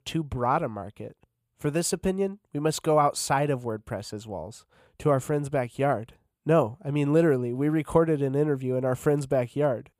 too broad a market. For this opinion, we must go outside of WordPress's walls, to our friend's backyard. No, I mean literally, we recorded an interview in our friend's backyard.